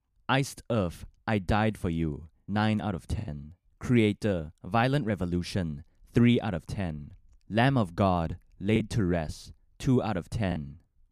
Iced Earth. I died for you. 9 out of 10. Creator. Violent Revolution. 3 out of 10. Lamb of God. Laid to rest. 2 out of 10.